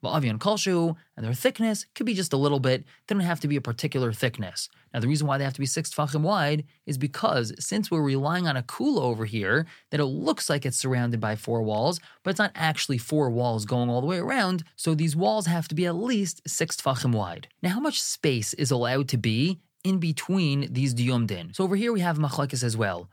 Avian And their thickness could be just a little bit. They don't have to be a particular thickness. Now, the reason why they have to be six t'fachim wide is because since we're relying on a kula over here, that it looks like it's surrounded by four walls, but it's not actually four walls going all the way around. So these walls have to be at least six t'fachim wide. Now, how much space is allowed to be? In between these Diomdin. So over here we have Machakis as well.